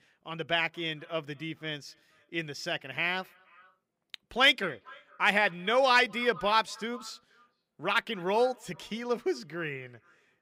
on the back end of the defense in the second half. Planker, I had no idea Bob Stoops, rock and roll tequila was green.